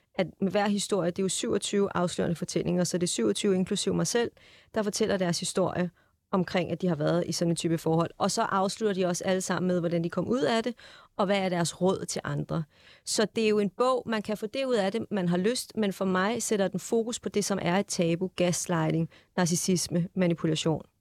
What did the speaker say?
at med hver historie, det er jo 27 afslørende fortællinger, så det er 27 inklusive mig selv, der fortæller deres historie omkring at de har været i sådan en type forhold. Og så afslutter de også alle sammen med, hvordan de kom ud af det, og hvad er deres råd til andre. Så det er jo en bog, man kan få det ud af det, man har lyst, men for mig sætter den fokus på det, som er et tabu, gaslighting, narcissisme, manipulation.